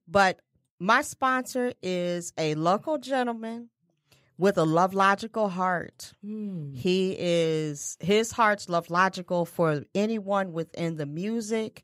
But my sponsor is a local gentleman with a love logical heart. Mm. He is, his heart's love logical for anyone within the music